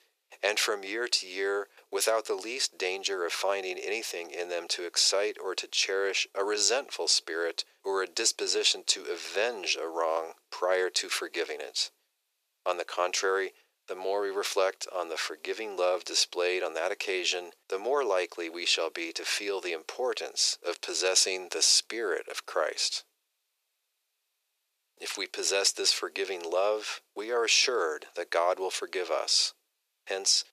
and from year to year, without the least danger of finding anything in them to excite or to cherish a resentful spirit or a disposition to avenge a wrong prior to forgiving it. On the contrary, the more we reflect on the forgiving love displayed on that occasion, the more likely we shall be to feel the importance of possessing the Spirit of Christ. If we possess this forgiving love, we are assured that God will forgive us. Hence,